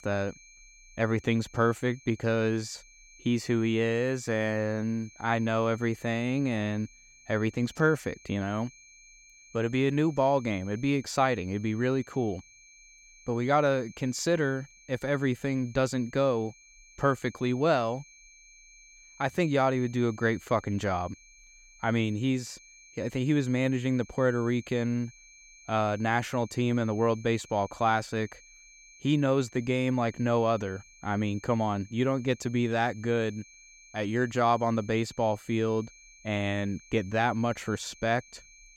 that everything's perfect because he's who he is and I know everything and everything's perfect, you know? But it'd be a new ball game. it'd be exciting, it'd be really cool. But we gotta consider if everything doesn't go perfectly well, I think Yachty would do a great fucking job. I mean, he's, I think he was managing the Puerto Rican uh, national team in the World Baseball Classic. He knows the game like no other. I mean, come on. You don't get to be that good at your job on the baseball field and get that much respect